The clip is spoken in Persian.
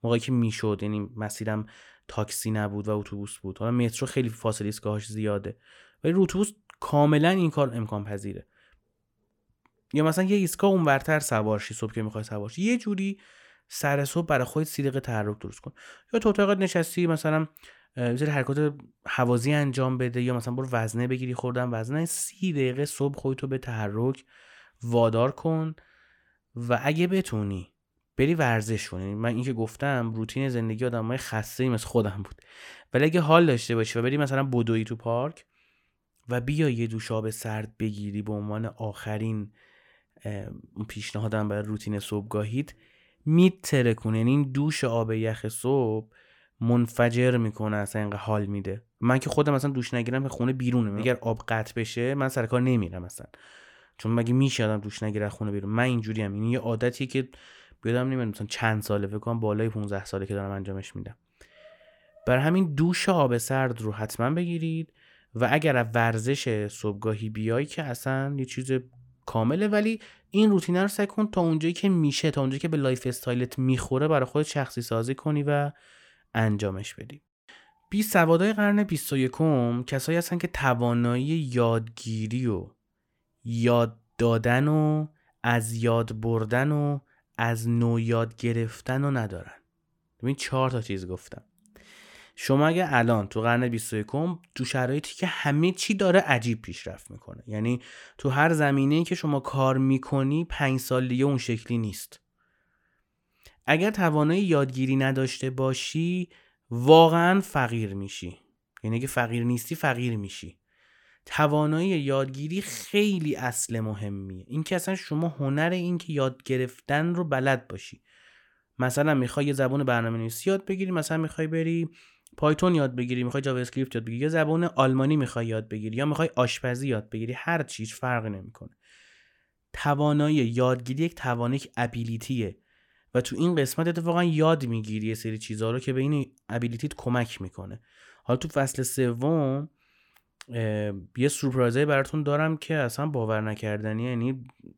موقعی که میشد یعنی مسیرم تاکسی نبود و اتوبوس بود حالا مترو خیلی فاصله ایستگاهاش زیاده ولی اتوبوس کاملا این کار امکان پذیره یا مثلا یه ایسکا اونورتر سوارشی صبح که میخوای سوارشی یه جوری سر صبح برای خودت سیرق تحرک درست کن یا تو نشستی مثلا حرکات حوازی انجام بده یا مثلا برو وزنه بگیری خوردم وزنه سی دقیقه صبح رو به تحرک وادار کن و اگه بتونی بری ورزش کنی من اینکه گفتم روتین زندگی آدمای خسته ایم از خودم بود ولی اگه حال داشته باشی و بری مثلا بدوی تو پارک و بیا یه دوشاب سرد بگیری به عنوان آخرین پیشنهادم برای روتین صبحگاهید میتره یعنی این دوش آب یخ صبح منفجر میکنه اصلا اینقدر حال میده من که خودم مثلا دوش نگیرم به خونه بیرونه اگر آب قط بشه من سر کار نمیرم مثلا چون مگه میشه آدم دوش نگیره خونه بیرون من اینجوری هم این یه عادتیه که بیادم نمیرم مثلا چند ساله فکرم بالای 15 ساله که دارم انجامش میدم بر همین دوش آب سرد رو حتما بگیرید و اگر ورزش صبحگاهی بیای که اصلا یه چیز کامله ولی این روتینه رو سعی کن تا اونجایی که میشه تا اونجایی که به لایف استایلت میخوره برای خود شخصی سازی کنی و انجامش بدی بی سوادای قرن 21 کسایی هستن که توانایی یادگیری و یاد دادن و از یاد بردن و از نو یاد گرفتن رو ندارن این چهار تا چیز گفتم شما اگه الان تو قرن 21 تو شرایطی که همه چی داره عجیب پیشرفت میکنه یعنی تو هر زمینه ای که شما کار میکنی پنج سال دیگه اون شکلی نیست اگر توانایی یادگیری نداشته باشی واقعا فقیر میشی یعنی اگه فقیر نیستی فقیر میشی توانایی یادگیری خیلی اصل مهمیه این که اصلا شما هنر اینکه یاد گرفتن رو بلد باشی مثلا میخوای یه زبان برنامه نیستی یاد بگیری مثلا میخوای بری پایتون یاد بگیری میخوای جاوا اسکریپت یاد بگیری یا زبان آلمانی میخوای یاد بگیری یا میخوای آشپزی یاد بگیری هر چیز فرق نمیکنه توانایی یادگیری یک توانایی ابیلیتیه و تو این قسمت اتفاقا یاد میگیری یه سری چیزها رو که به این ابیلیتیت کمک میکنه حالا تو فصل سوم یه سورپرایز براتون دارم که اصلا باور نکردنی یعنی